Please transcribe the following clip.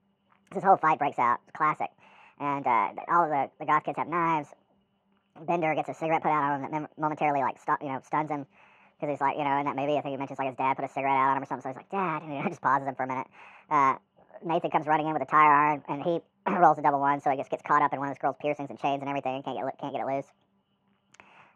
This whole fight breaks out. It's Classic, and uh, all of the, the goth kids have knives. Bender gets a cigarette put out on him that mem- momentarily, like, st- You know, stuns him because he's like, you know, in that movie, I think he mentions like his dad put a cigarette out on him or something. So he's like, Dad, and you know, just pauses him for a minute. Uh, Nathan comes running in with a tire iron, and he. Rolls a double one, so it just gets caught up in one of this girl's piercings and chains and everything. Can't get, can't get it loose.